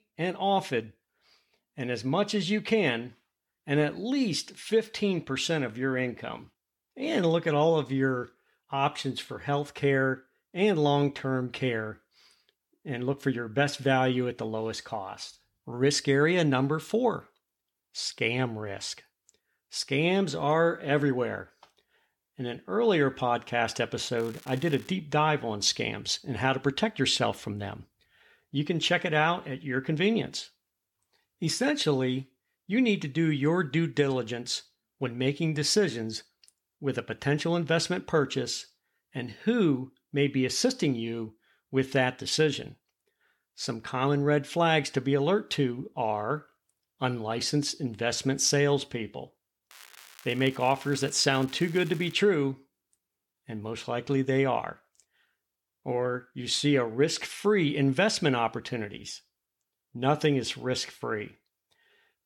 and often and as much as you can and at least 15% of your income. And look at all of your options for health care and long-term care and look for your best value at the lowest cost. Risk area number 4, scam risk. Scams are everywhere. In an earlier podcast episode, I did a deep dive on scams and how to protect yourself from them. You can check it out at your convenience. Essentially, you need to do your due diligence when making decisions with a potential investment purchase and who may be assisting you with that decision. Some common red flags to be alert to are unlicensed investment salespeople. They make offers that sound too good to be true, and most likely they are. Or you see a risk-free investment opportunities. Nothing is risk-free.